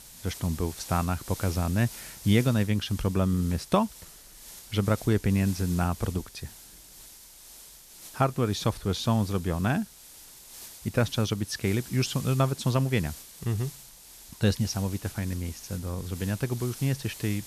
zresztą był w Stanach pokazany. Jego największym problemem jest to, że brakuje pieniędzy na produkcję. Hardware i software są zrobione i teraz trzeba zrobić scale-up. Już są, nawet są zamówienia. Mm-hmm. To jest niesamowite fajne miejsce do zrobienia tego, bo już nie jesteś w tej